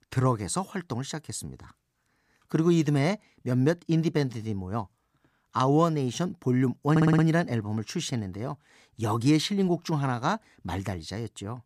드럭에서 활동을 시작했습니다. 그리고 이듬해 몇몇 인디밴드들이 모여 Our Nation v o l 1 이란 앨범을 출시했는데요. 여기에 실린 곡중 하나가 말달리자였죠.